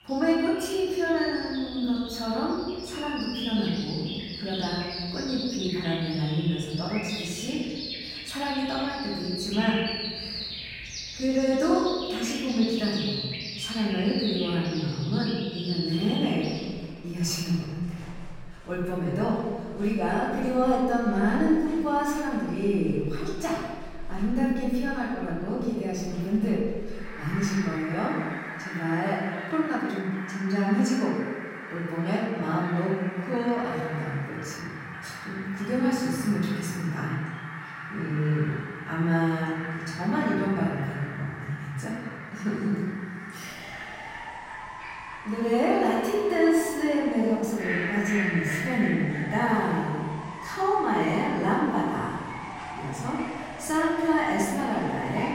봄에 꽃이 피어나는 것처럼 사랑도 피어나고 그러다 꽃잎이 바람에 날리면서 떨어지듯이 사랑이 떠날 때도 있지만 그래도 다시 봄을 기다리고 사랑을 그리워하는 마음은 1년 내내 이어지는 것 같아요. 올봄에도 우리가 그리워했던 많은 꿈과 사랑들이 활짝 아름답게 피어날 거라고 기대하시는 분들 많으실 거예요. 제발 코로나도 좀 잠잠해지고 올봄엔 마음 놓고 아름다운 꽃을 좀 구경할 수 있으면 좋겠습니다. 이 아마 저만 이런 바람 갖는 거 아니겠죠? 노래, 라틴 댄스의 매력 속으로 빠져보는 시간입니다. 카오마의 람바다. 이어서 산타 에스마랄다의